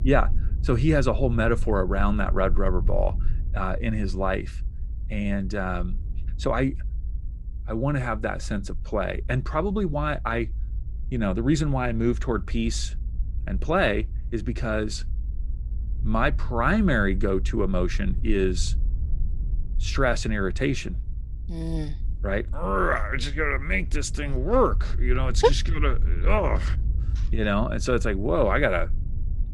Yeah. So he has a whole metaphor around that red rubber ball uh, in his life, and um, so i I want to have that sense of play. And probably why I, you know, the reason why I move toward peace and play is because my primary go to emotion is stress and irritation. Mm. Right, I just going to make this thing work. You know, it's just gonna, oh, you know. And so it's like, whoa, I gotta,